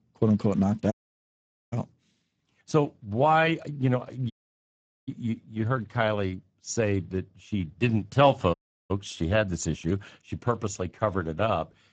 quote unquote, knocked out. So why, you know, y- you heard Kylie say that she didn't tell folks she had this issue. She purposely covered it up.